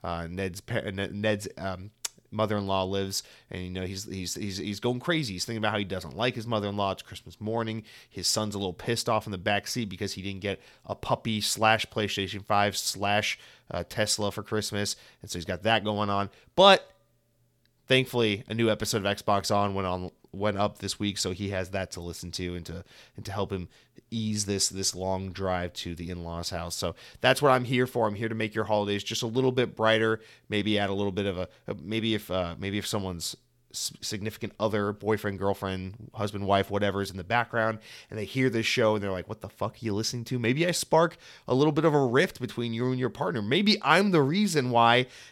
uh, Ned's Ned's. Um, mother-in-law lives and you know he's, he's he's he's going crazy he's thinking about how he doesn't like his mother-in-law it's christmas morning his son's a little pissed off in the back seat because he didn't get a puppy slash playstation 5 slash uh, tesla for christmas and so he's got that going on but thankfully a new episode of xbox on went on went up this week so he has that to listen to and to and to help him ease this this long drive to the in-laws house so that's what i'm here for i'm here to make your holidays just a little bit brighter maybe add a little bit of a maybe if uh maybe if someone's significant other boyfriend girlfriend husband wife whatever is in the background and they hear this show and they're like what the fuck are you listening to maybe i spark a little bit of a rift between you and your partner maybe i'm the reason why